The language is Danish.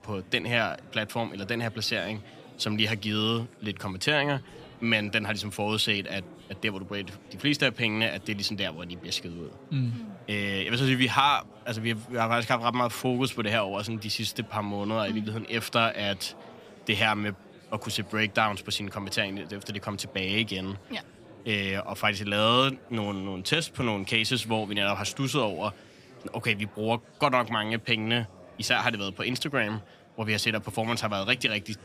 på den her platform eller den her placering, som lige har givet lidt kommentarer. Men den har ligesom forudset, at at det der hvor du bruger de fleste af pengene, at det er ligesom der, hvor de beskedet ud. Mm. Øh, jeg vil så sige at vi, har, altså, vi har, vi har faktisk haft ret meget fokus på det her over sådan, de sidste par måneder mm. i virkeligheden efter at det her med at kunne se breakdowns på sine kommentarer efter det kom tilbage igen. Yeah. Øh, og faktisk lavet nogle nogle tests på nogle cases, hvor vi netop har stusset over, sådan, okay, vi bruger godt nok mange penge, især har det været på Instagram, hvor vi har set at performance har været rigtig, rigtig